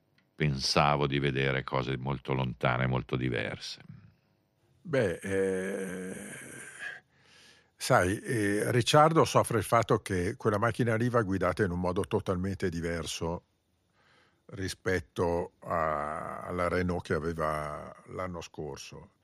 Pensavo di vedere cose molto lontane, molto diverse. Beh, eh, sai, eh, Ricciardo soffre il fatto che quella macchina arriva guidata in un modo totalmente diverso rispetto a, alla Renault che aveva l'anno scorso.